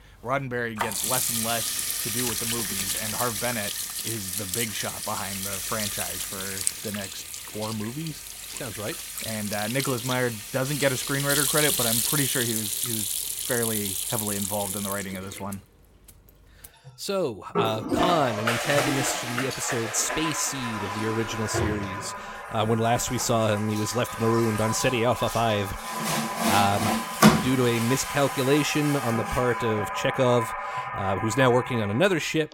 roddenberry gets less and less to do with the movies and harv bennett is the big shot behind the franchise for the next four movies sounds right and uh, nicholas meyer doesn't get a screenwriter credit but i'm pretty sure he was, he was fairly heavily involved in the writing of this one so, uh, Khan, an antagonist from the episode Space Seed of the original series, uh, when last we saw him, he was left marooned on SETI Alpha 5. Um, due to a miscalculation on the part of Chekhov, uh, who's now working on another